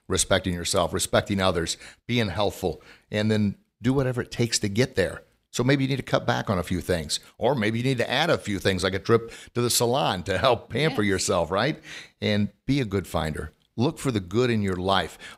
respecting yourself, respecting others, being helpful, and then do whatever it takes to get there. So maybe you need to cut back on a few things, or maybe you need to add a few things like a trip to the salon to help pamper yes. yourself, right? And be a good finder. Look for the good in your life.